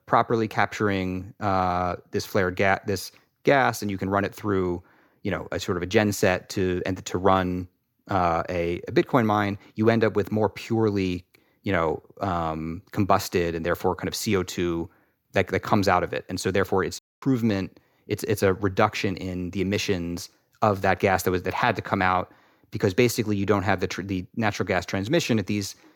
properly capturing uh, this flared ga- this gas and you can run it through, you know, a sort of a gen set to, and to run uh, a, a bitcoin mine, you end up with more purely you know, um, combusted and therefore kind of CO two that that comes out of it, and so therefore it's an improvement. It's it's a reduction in the emissions of that gas that was that had to come out because basically you don't have the tr- the natural gas transmission at these